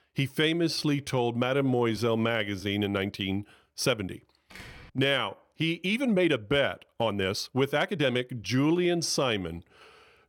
he famously told Mademoiselle magazine in 1970. Now, he even made a bet on this with academic Julian Simon,